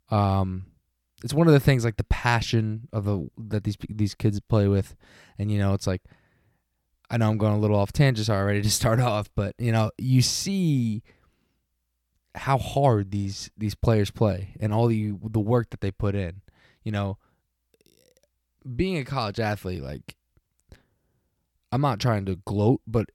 um, it's one of the things like the passion of the that these these kids play with and you know it's like I know I'm going a little off tangents already to start off but you know you see how hard these these players play and all the the work that they put in you know. Being a college athlete, like, I'm not trying to gloat, but